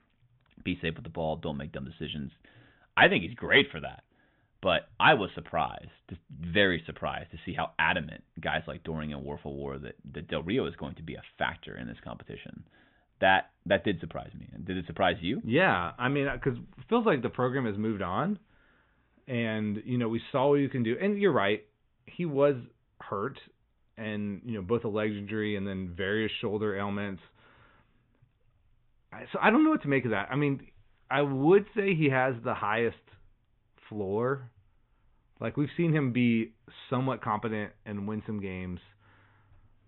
Be safe with the ball, don't make dumb decisions. I think he's great for that but i was surprised, just very surprised to see how adamant guys like doring and warfel war that, that del rio is going to be a factor in this competition. that that did surprise me. did it surprise you? yeah. i mean, because it feels like the program has moved on. and, you know, we saw what you can do. and you're right. he was hurt. and, you know, both a leg injury and then various shoulder ailments. so i don't know what to make of that. i mean, i would say he has the highest floor like we've seen him be somewhat competent and win some games